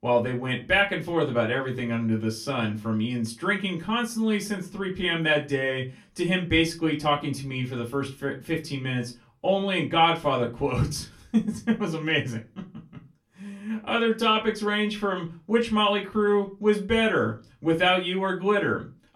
while they went back and forth about everything under the sun from ian's drinking constantly since 3 p.m that day to him basically talking to me for the first 15 minutes only in godfather quotes it was amazing other topics range from which Molly Crew was better. without you or Glitter.